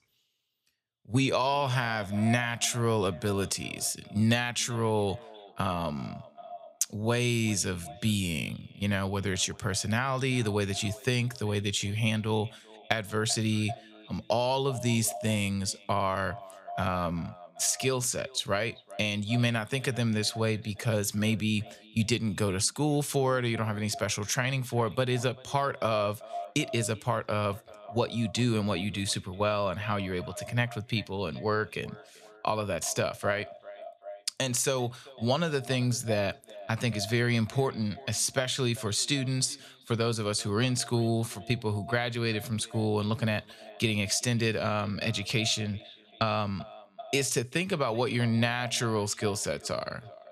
We all have natural abilities, natural um, ways of being. You know, whether it's your personality, the way that you think, the way that you handle adversity. Um, all of these things are um, skill sets, right? And you may not think of them this way because maybe you didn't go to school for it, or you don't have any special training for it. But it's a part of it. Is a part of what you do and what you do super well, and how you're able to connect with people and work and all of that stuff, right? And so, one of the things that I think is very important, especially for students, for those of us who are in school, for people who graduated from school and looking at getting extended um, education. Um, is to think about what your natural skill sets are.